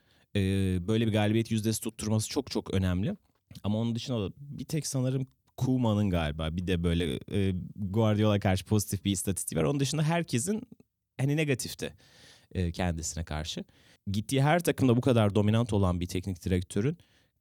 e, böyle bir galibiyet yüzdesi tutturması çok çok önemli. Ama onun dışında da bir tek sanırım Kuma'nın galiba bir de böyle e, Guardiola karşı pozitif bir istatistiği var. Onun dışında herkesin hani negatifti e, kendisine karşı. Gittiği her takımda bu kadar dominant olan bir teknik direktörün